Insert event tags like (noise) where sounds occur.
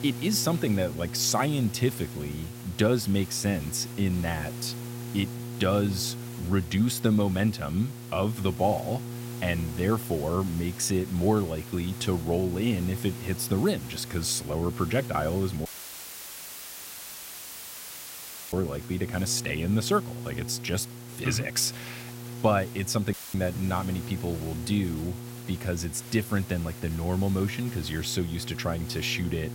it is something that, like, scientifically does make sense in that it does. Reduce the momentum of the ball and therefore makes it more likely to roll in if it hits the rim, just because slower projectile is more likely to kind of stay in the circle. Like it's just physics. (laughs) but it's something that not many people will do because it's different than like the normal motion because you're so used to trying to shoot it